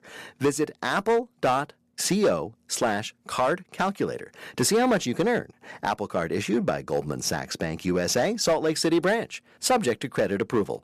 Visit apple.co slash card calculator to see how much you can earn. Apple Card issued by Goldman Sachs Bank USA, Salt Lake City branch, subject to credit approval.